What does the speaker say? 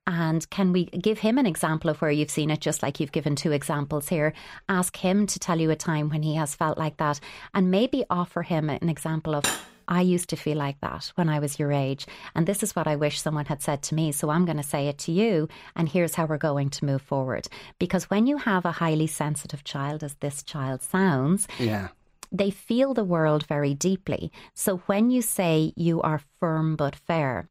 and can we give him an example of where you've seen it, just like you've given two examples here? Ask him to tell you a time when he has felt like that, and maybe offer him an example of "I used to feel like that when I was your age, and this is what I wish someone had said to me, so I'm going to say it to you, and here's how we're going to move forward, because when you have a highly sensitive child as this child sounds, yeah. They feel the world very deeply. So, when you say you are firm but fair,